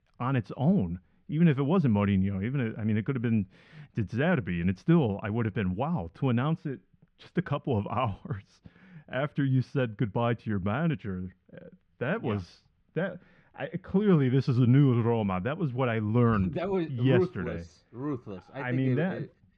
on its own. Even if it wasn't Mourinho, even I mean it could have been de Zerbi, and it's still I would have been, wow, to announce it just a couple of hours after you said goodbye to your manager that was yeah. that I clearly this is a new Roma. That was what I learned. That was yesterday. ruthless. Ruthless. I, I mean it, that it,